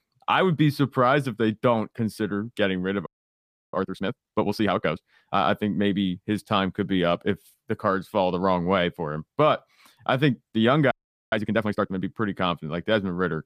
i would be surprised if they don't consider getting rid of arthur smith but we'll see how it goes uh, i think maybe his time could be up if the cards fall the wrong way for him but I think the young guys, you can definitely start them and be pretty confident, like Desmond Ritter,